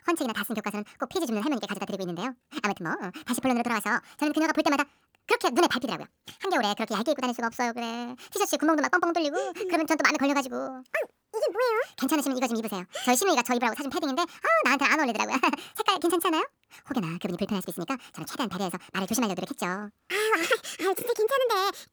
헌책이나 다쓴 교과서는 꼭 페이지 줍는 할머니께 가져다 드리고 있는데요. 아무튼 뭐 다시 본론으로 돌아와서 저는 그녀가 볼 때마다 그렇게 눈에 밟히더라고요. 한겨울에 그렇게 얇게 입고 다닐 수가 없어요. 그래 티셔츠 에 구멍도 막 뻥뻥 뚫리고 음. 그러면 전또 마음에 걸려가지고. 어휴. 이게 뭐예요? 괜찮으시면 이거 좀 입으세요. 저희 신우이가 저 입으라고 사준 패딩인데 아우 나한테는 안 어울리더라고요. 색깔 괜찮지 않아요? 혹여나 그분이 불편할 수도 있으니까 저는 최대한 배려해서 말을 조심하려 고 노력했죠. 아 아유, 아유, 아유 진짜 괜찮은데